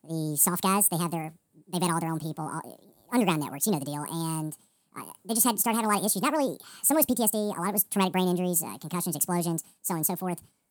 The soft guys—they have their, they've had all their own people, all underground networks, you know the deal—and uh, they just had started having a lot of issues. Not really, some of it was PTSD, a lot of it was traumatic brain injuries, uh, concussions, explosions, so on and so forth.